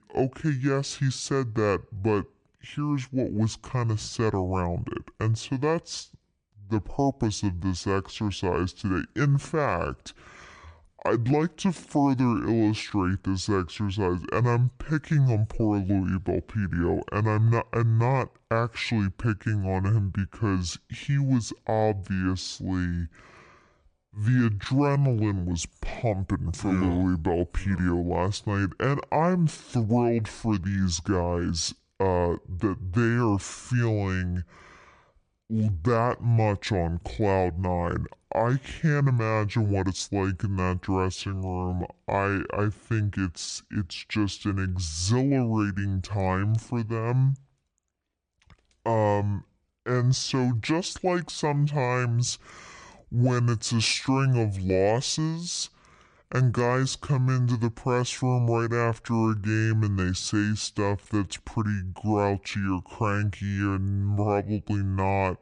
okay, yes, he said that, but here's what was kind of set around it, and so that's the purpose of this exercise today. In fact, I'd like to further illustrate this exercise, and I'm picking on poor Louis Belpedio, and I'm not I'm not actually picking on him because he was obviously the adrenaline was pumping for yeah. Louis Belpedio yeah. last night, and I'm thrilled for these guys uh that they are feeling. That much on Cloud Nine. I can't imagine what it's like in that dressing room. I, I think it's it's just an exhilarating time for them. Um, and so, just like sometimes when it's a string of losses, and guys come into the press room right after a game and they say stuff that's pretty grouchy or cranky and probably not